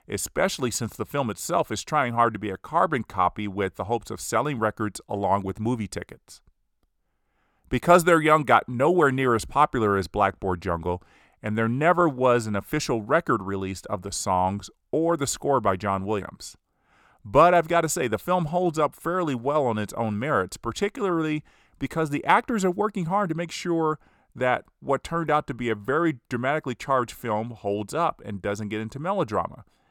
especially since the film itself is trying hard to be a carbon copy with the hopes of selling records along with movie tickets. Because they Young got nowhere near as popular as Blackboard Jungle, and there never was an official record released of the songs or the score by John Williams. But I've got to say, the film holds up fairly well on its own merits, particularly. Because the actors are working hard to make sure that what turned out to be a very dramatically charged film holds up and doesn't get into melodrama,